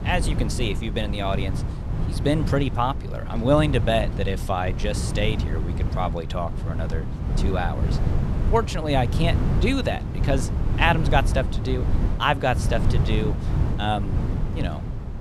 as you can see if you've been in the audience he's been pretty popular i'm willing to bet that if i just stayed here we could probably talk for another two hours unfortunately i can't do that because adam's got stuff to do i've got stuff to do um, you know